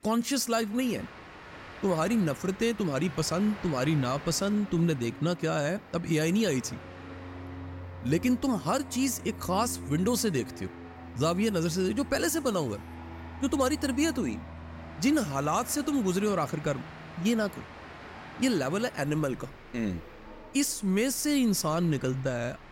کانش life نہیں ہے تمہاری نفرتیں تمہاری پسند تمہاری ناپسند تم نے دیکھنا کیا ہے اب اے آئی نہیں آئی تھی لیکن تم ہر چیز ایک خاص ونڈو سے دیکھتے ہو زاویہ نظر سے جو پہلے سے بنا ہوا جو تمہاری تربیت ہوئی جن حالات سے تم گزرے اور آخر آخرکار یہ نہ کرو یہ لیول ہے اینیمل کا اس میں سے انسان نکلتا ہے